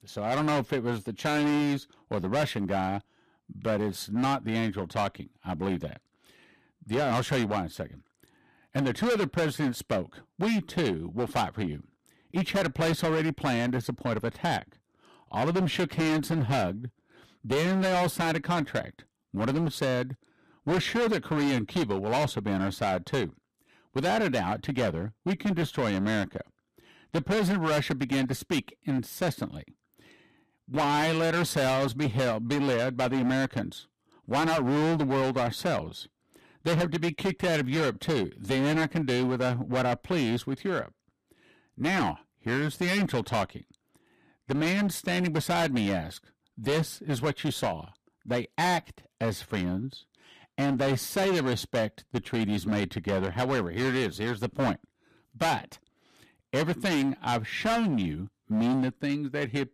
So I don't know if it was the Chinese or the Russian guy, but it's not the angel talking. I believe that. The and I'll show you why in a second. And the two other presidents spoke, We too will fight for you. Each had a place already planned as a point of attack. All of them shook hands and hugged. Then they all signed a contract. One of them said, We're sure that Korea and Cuba will also be on our side, too. Without a doubt, together, we can destroy America. The president of Russia began to speak incessantly Why let ourselves be, held, be led by the Americans? Why not rule the world ourselves? they have to be kicked out of europe too then i can do with a, what i please with europe now here's the angel talking the man standing beside me asked this is what you saw they act as friends and they say they respect the treaties made together however here it is here's the point. but everything i've shown you mean the things that he had